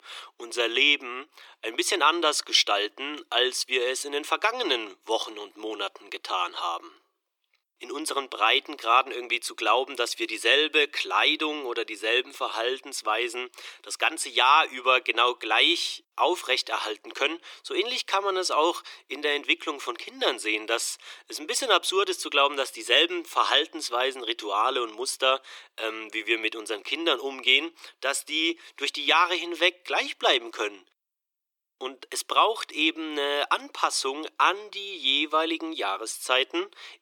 unser Leben ein bisschen anders gestalten, als wir es in den vergangenen Wochen und Monaten getan haben. In unseren breiten Graden irgendwie zu glauben, dass wir dieselbe Kleidung oder dieselben Verhaltensweisen das ganze Jahr über genau gleich aufrechterhalten können. So ähnlich kann man es auch in der Entwicklung von Kindern sehen, dass es ein bisschen absurd ist zu glauben, dass dieselben Verhaltensweisen, Rituale und Muster, ähm, wie wir mit unseren Kindern umgehen, dass die durch die Jahre hinweg gleich bleiben können. Und es braucht eben eine Anpassung an die jeweiligen Jahreszeiten,